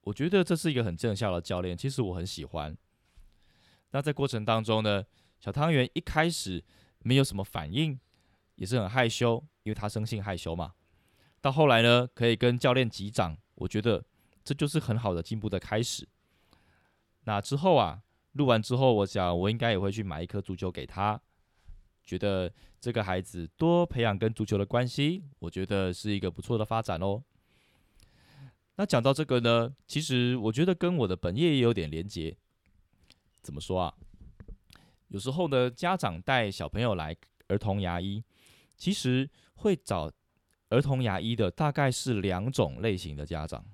我觉得这是一个很正效的教练，其实我很喜欢。那在过程当中呢，小汤圆一开始没有什么反应，也是很害羞，因为他生性害羞嘛。到后来呢，可以跟教练击掌，我觉得这就是很好的进步的开始。那之后啊，录完之后，我想我应该也会去买一颗足球给他，觉得这个孩子多培养跟足球的关系，我觉得是一个不错的发展哦。那讲到这个呢，其实我觉得跟我的本业也有点连接，怎么说啊？有时候呢，家长带小朋友来儿童牙医，其实会找儿童牙医的大概是两种类型的家长